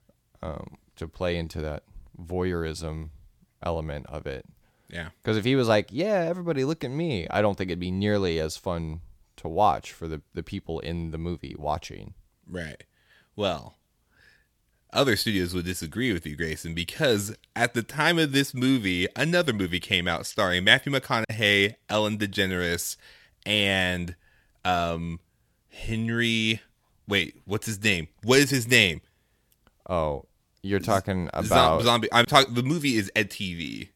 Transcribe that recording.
um, to play into that voyeurism element of it yeah because if he was like yeah everybody look at me i don't think it'd be nearly as fun to watch for the, the people in the movie watching right well other studios would disagree with you, Grayson, because at the time of this movie, another movie came out starring Matthew McConaughey, Ellen DeGeneres, and um, Henry. Wait, what's his name? What is his name? Oh, you're talking about. Zombie. I'm talking. The movie is EdTV.